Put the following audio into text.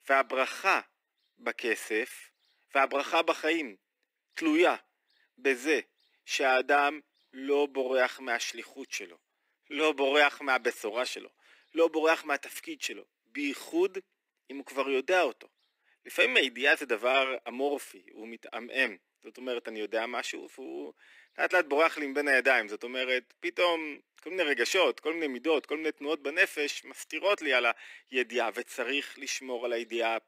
והברכה בכסף, והברכה בחיים, תלויה בזה שהאדם לא בורח מהשליחות שלו, לא בורח מהבשורה שלו, לא בורח מהתפקיד שלו, בייחוד אם הוא כבר יודע אותו. לפעמים הידיעה זה דבר אמורפי, הוא מתעמעם. זאת אומרת, אני יודע משהו והוא... לאט לאט בורח לי מבין הידיים, זאת אומרת, פתאום כל מיני רגשות, כל מיני מידות, כל מיני תנועות בנפש מסתירות לי על הידיעה, וצריך לשמור על הידיעה